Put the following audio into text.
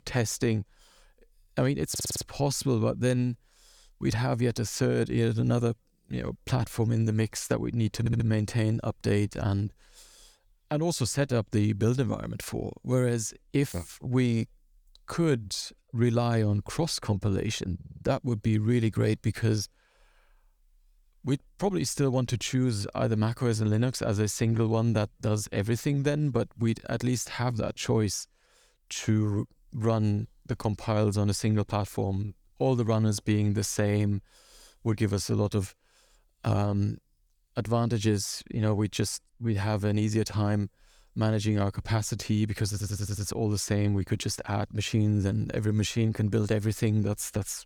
testing i mean it's possible but then we'd have yet a third yet another you know platform in the mix that we'd need to maintain update and and also set up the build environment for whereas if yeah. we could rely on cross compilation. That would be really great because we'd probably still want to choose either macOS and Linux as a single one that does everything. Then, but we'd at least have that choice to r- run the compiles on a single platform. All the runners being the same would give us a lot of um, advantages. You know, we just we'd have an easier time managing our capacity because it's all the same we could just add machines and every machine can build everything that's that's